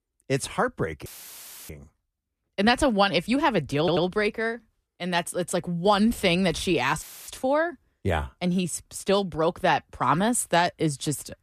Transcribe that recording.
it's heartbreaking. And that's a one. If you have a deal breaker, and that's it's like one thing that she asked for. Yeah. And he s- still broke that promise. That is just